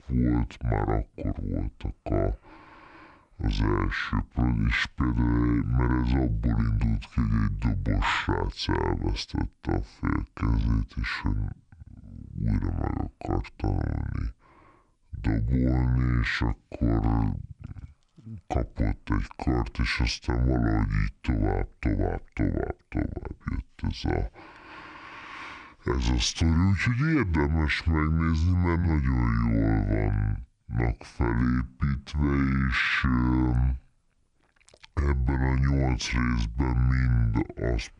már akkor voltak a, az első és például, mert ez abból indult ki, hogy egy dobos elvesztette a félkezét, és újra meg akart tanulni dobolni, és akkor kapott egy kart, és aztán valahogy így tovább, tovább, tovább, tovább jött ez a, ez a sztori. Úgyhogy érdemes megnézni, mert nagyon jól vannak felépítve, és ebben a nyolc részben mind azt